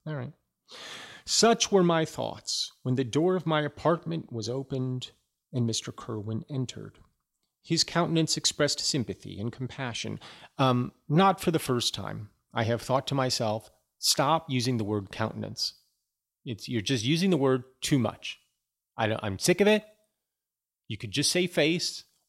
right. Such were my thoughts when the door of my apartment was opened and Mr. Kerwin entered. His countenance expressed sympathy and compassion. Um, not for the first time, I have thought to myself, stop using the word countenance. It's, you're just using the word too much. I don't, I'm sick of it. You could just say face,